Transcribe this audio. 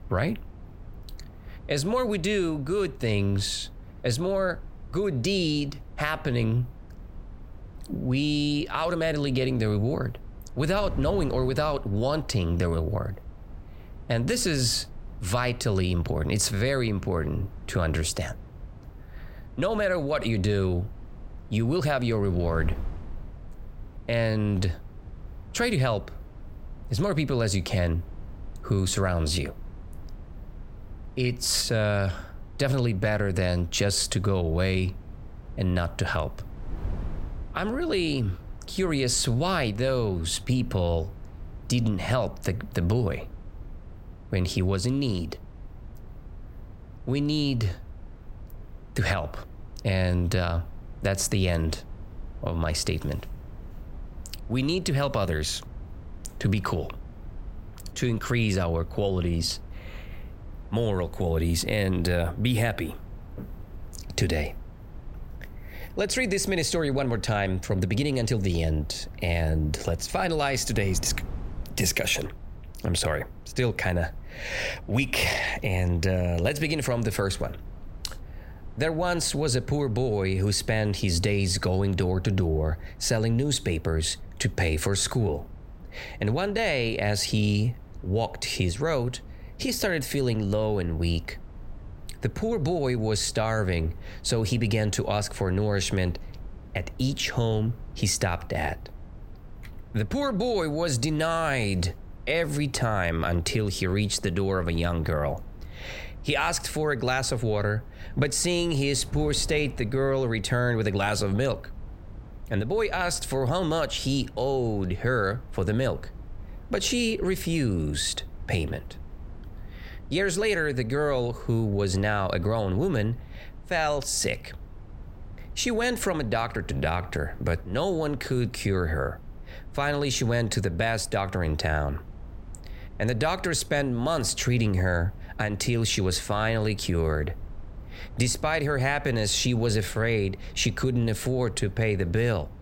right as more we do good things as more good deed happening we automatically getting the reward without knowing or without wanting the reward and this is vitally important it's very important to understand no matter what you do you will have your reward and try to help as more people as you can who surrounds you it's uh, definitely better than just to go away and not to help i'm really curious why those people didn't help the, the boy when he was in need, we need to help. And uh, that's the end of my statement. We need to help others to be cool, to increase our qualities, moral qualities, and uh, be happy today. Let's read this mini story one more time from the beginning until the end, and let's finalize today's disc- discussion. I'm sorry, still kind of weak. And uh, let's begin from the first one. There once was a poor boy who spent his days going door to door, selling newspapers to pay for school. And one day, as he walked his road, he started feeling low and weak. The poor boy was starving, so he began to ask for nourishment at each home he stopped at. The poor boy was denied. Every time until he reached the door of a young girl. He asked for a glass of water, but seeing his poor state, the girl returned with a glass of milk. And the boy asked for how much he owed her for the milk, but she refused payment. Years later, the girl, who was now a grown woman, fell sick. She went from a doctor to doctor, but no one could cure her. Finally, she went to the best doctor in town. And the doctor spent months treating her until she was finally cured. Despite her happiness, she was afraid she couldn't afford to pay the bill.